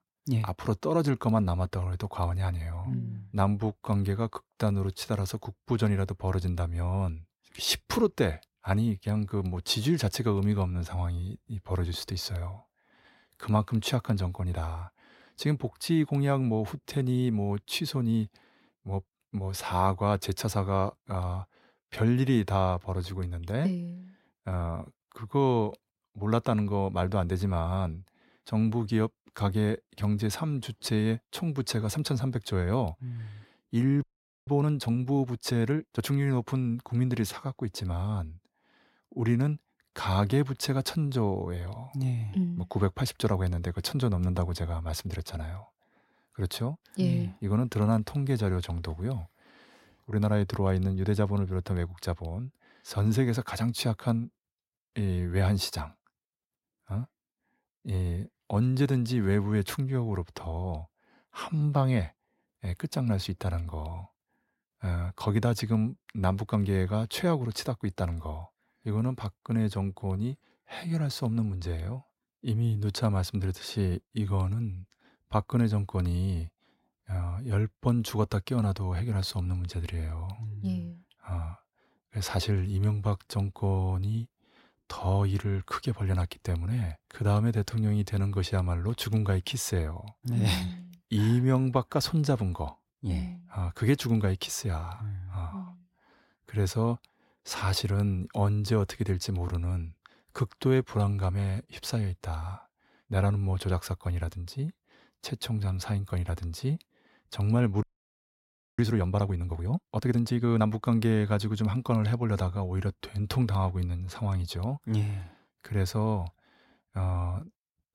예. 앞으로 떨어질 것만 남았다고 해도 과언이 아니에요 음. 남북관계가 극단으로 치달아서 국부전이라도 벌어진다면 1 0대 아니 그냥 그뭐 지질 자체가 의미가 없는 상황이 벌어질 수도 있어요 그만큼 취약한 정권이다 지금 복지공약 뭐 후퇴니 뭐 취손이 뭐뭐 사과 제차사가 아, 별일이 다 벌어지고 있는데 예. 아, 그거 몰랐다는 거 말도 안 되지만 정부기업 가계 경제 3 주체의 총 부채가 3300조예요. 음. 일본은 정부 부채를 저축률이 높은 국민들이 사 갖고 있지만 우리는 가계 부채가 천조예요. 예. 음. 뭐 980조라고 했는데 그 천조 넘는다고 제가 말씀드렸잖아요. 그렇죠? 예. 이거는 드러난 통계 자료 정도고요. 우리나라에 들어와 있는 유대 자본을 비롯한 외국 자본, 전 세계에서 가장 취약한 외환 시장. 어? 이 언제든지 외부의 충격으로부터 한 방에 끝장날 수 있다는 거. 거기다 지금 남북관계가 최악으로 치닫고 있다는 거. 이거는 박근혜 정권이 해결할 수 없는 문제예요. 이미 누차 말씀드렸듯이 이거는 박근혜 정권이 열번 죽었다 깨어나도 해결할 수 없는 문제들이에요. 네. 예. 사실 이명박 정권이 더 일을 크게 벌려놨기 때문에 그 다음에 대통령이 되는 것이야말로 죽은 가의 키스예요. 네. 이명박과 손잡은 거, 네. 아, 그게 죽은 가의 키스야. 네. 아. 그래서 사실은 언제 어떻게 될지 모르는 극도의 불안감에 휩싸여 있다. 내라는 뭐 조작 사건이라든지 최청장사인권이라든지 정말 무리수를 연발하고 있는 거고요. 어떻게든지 그 남북 관계 가지고 좀한 건을 해보려다가 오히려 된통 당하고 있는 상황이죠. 음. 그래서 어,